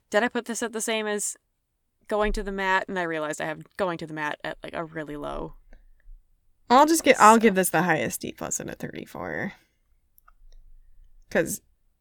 did I put this at the same as going to the mat? And I realized I have going to the mat at like a really low. I'll just level, get. So. I'll give this the highest D and a thirty four. Because